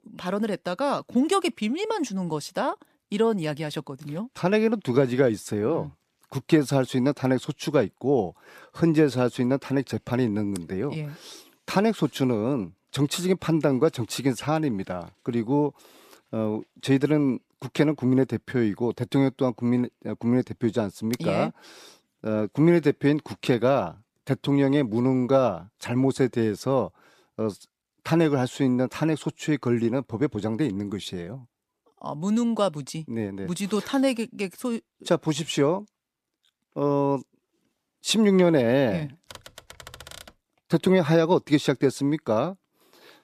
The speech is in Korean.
발언을 했다가 공격의 빌미만 주는 것이다. 이런 이야기하셨거든요. 탄핵에는 두 가지가 있어요. 음. 국회에서 할수 있는 탄핵 소추가 있고 헌재에서 할수 있는 탄핵 재판이 있는 건데요. 예. 탄핵 소추는 정치적인 판단과 정치적인 사안입니다. 그리고 어, 저희들은 국회는 국민의 대표이고 대통령 또한 국민 국민의 대표지 이 않습니까? 예. 어, 국민의 대표인 국회가 대통령의 무능과 잘못에 대해서 어, 탄핵을 할수 있는 탄핵 소추의 권리는 법에 보장돼 있는 것이에요. 어, 무능과 무지. 네, 무지도 탄핵 소. 자 보십시오. 어 16년에 예. 대통령 하야가 어떻게 시작됐습니까?